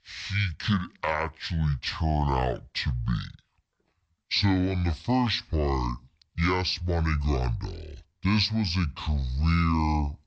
He could actually turn out to be. So on the first part, yes, Manny Grandal. This was a career